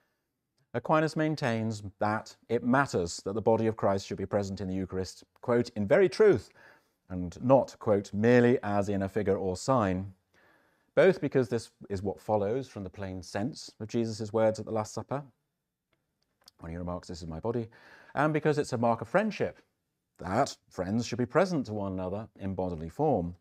Aquinas maintains that it matters that the body of Christ should be present in the Eucharist, quote, in very truth, and not, quote, merely as in a figure or sign, both because this is what follows from the plain sense of Jesus' words at the Last Supper, when he remarks, This is my body, and because it's a mark of friendship. That friends should be present to one another in bodily form.